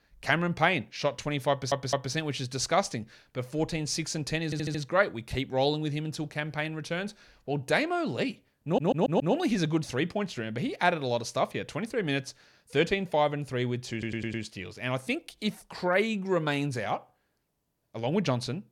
Cameron Payne shot 25%, which is disgusting, but 14, 6 and 10 is great. We keep rolling with him until campaign returns. Well, Damo Lee. Normally he's a good 3 points streamer, but he added a lot of stuff here. 23 minutes, 13, 5 and 3 with two steals. And I think if Craig remains out along with Johnson,